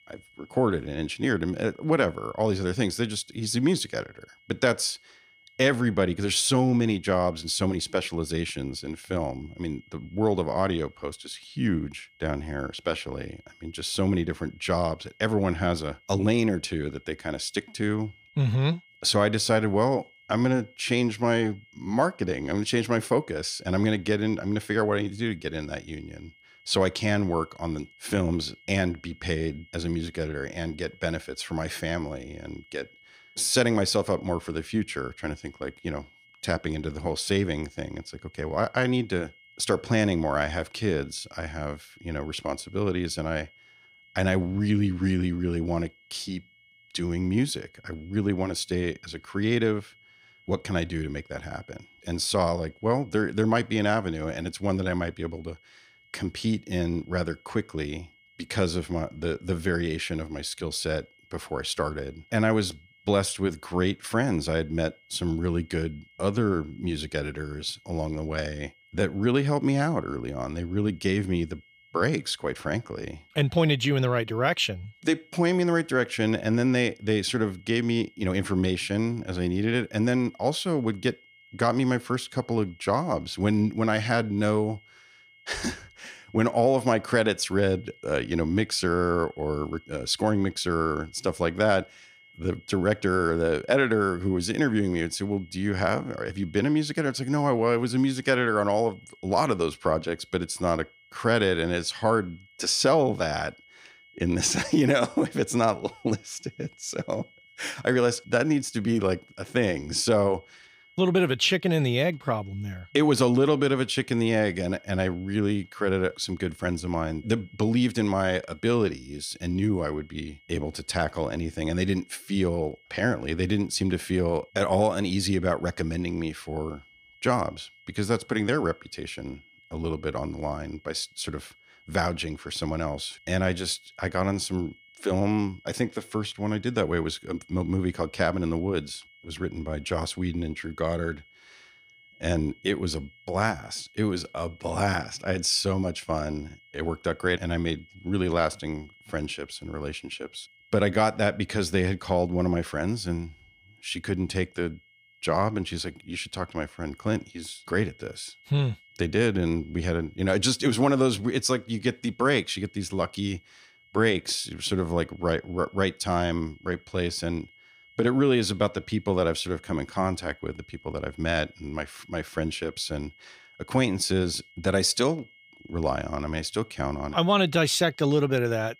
I've recorded and engineered and whatever all these other things. They just he's a music editor. But that's. Everybody, because there's so many jobs and so many specializations in film. I mean, the world of audio post is huge down here, especially. I mean, just so many different jobs. Everyone has a, a lane or two that they kind of stick to. Mm-hmm. So I decided, well, I'm going to change my marketing. I'm going to change my focus and I'm going to get in, I'm going to figure out what I need to do to get in that union so I can work on the films and be paid as a music editor and get benefits for my family and get setting myself up more for the future, trying to think like, you know, tapping into the whole saving thing. It's like, okay, well, I, I need to start planning more. I have kids. I have, you know, responsibilities and I and I really, really, really wanna keep doing music. I really want to stay as a creative. What can I do to make that happen? And saw like, well, there there might be an avenue and it's one that I might be able to compete in rather quickly because of my the the variation of my skill set before I started. And I was blessed with great friends I had met some really good other music editors along the way that really helped me out early on they really gave me the breaks quite frankly and pointed you in the right direction they pointed me in the right direction and then they they sort of gave me you know information as I needed it and then also would get got me my first couple of jobs when when I had no when all of my credits read uh, you know mixer or uh, scoring mixer and stuff like that the director or the editor who was interviewing me and say well do you have or have you been a music editor it's like no i was a music editor on all of a lot of those projects but it's not a credit and it's hard to sell that in this you know if it's not listed so i realized that needs to be like a thing so a little bit of a chicken in the egg problem there. It was a little bit of a chicken and the egg, and and I really credit some good friends of mine that believed in my abilities and knew I would be able to tackle anything. And they didn't feel apparently they didn't seem to feel at all uneasy about recommending me for jobs because that's putting their reputation a little bit on the line by sort of vouching for someone else. And I just I got on some film. I think the first one I did that way was a mo- movie called Cabin in the Woods. Was written by Joss Whedon and Drew Goddard, and it was a blast. It was a blast. I had so much fun. It worked out great, and I made really lasting friendships and relationships. But I got that because they had called one of my friends, and she couldn't take the job. And she's like, "You should talk to my friend Clint. He's great at this." Hmm. They did, and we had a you know, it just it was one of those. It's like you get the breaks. You get these lucky breaks, sort of like right, right time, right place, and but it really is about the people that i've sort of come in contact with the people that i've met and my my friendships and acquaintances that i still rely on i may mean, I still count on. i want to dissect a little bit of that.